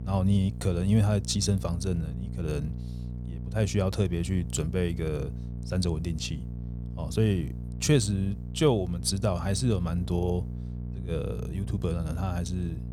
然后你可能因为它的机身防震呢，你可能也不太需要特别去准备一个。三轴稳定器，哦，所以确实就我们知道，还是有蛮多这个 YouTuber 呢，他还是